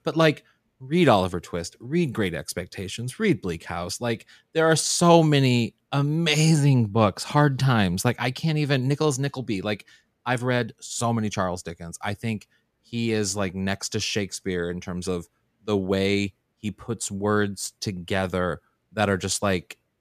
but like, Read Oliver Twist, read Great Expectations, read Bleak House. Like, there are so many amazing books, hard times. Like, I can't even, Nicholas Nickleby. Like, I've read so many Charles Dickens. I think he is like next to Shakespeare in terms of the way he puts words together that are just like,